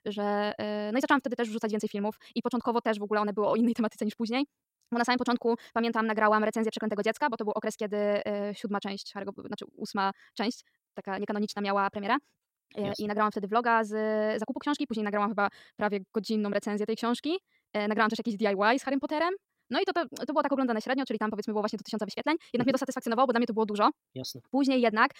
że yy... no i zaczęłam wtedy też wrzucać więcej filmów i początkowo też w ogóle one były o innej tematyce niż później. Bo na samym początku pamiętam, nagrałam recenzję przeklętego dziecka, bo to był okres, kiedy yy, siódma część Harry'ego, znaczy ósma część. Taka niekanoniczna miała premiera. E, yes. I nagrałam wtedy vloga z zakupu książki. Później nagrałam chyba prawie godzinną recenzję tej książki. E, nagrałam też jakieś DIY z Harry Potterem. No i to, to, to było tak oglądane średnio, czyli tam powiedzmy było właśnie do tysiąca wyświetleń. Jednak mm-hmm. mnie to satysfakcjonowało, bo dla mnie to było dużo. Jasne. Później jednak